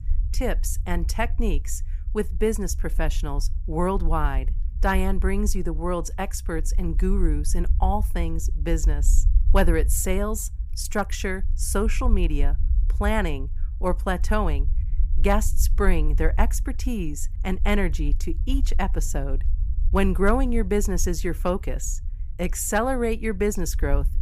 tips, and techniques with business professionals worldwide. Diane brings you the world's experts and gurus in all things business, whether it's sales, structure, social media, planning, or plateauing, guests bring their expertise and energy to each episode. When growing your business is your focus, accelerate your business growth